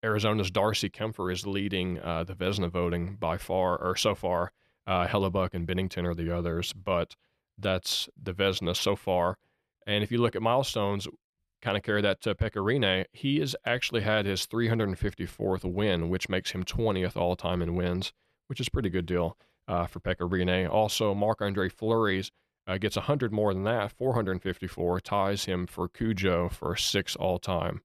Arizona's Darcy Kemper is leading uh, the Vesna voting by far, or so far. Uh, Hellebuck and Bennington are the others, but that's the Vesna so far. And if you look at milestones, kind of carry that to Pecorine. He has actually had his 354th win, which makes him 20th all-time in wins, which is a pretty good deal uh, for Pecorine. Also, Marc-Andre Fleury uh, gets 100 more than that, 454, ties him for Cujo for 6 all-time